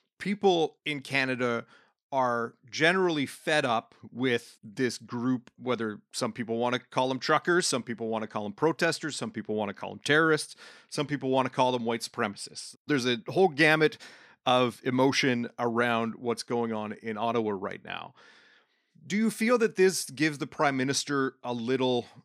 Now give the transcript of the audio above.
people in Canada are generally fed up with this group, whether some people want to call them truckers, some people want to call them protesters, some people want to call them terrorists, some people want to call them white supremacists. There's a whole gamut of emotion around what's going on in Ottawa right now. Do you feel that this gives the prime minister a little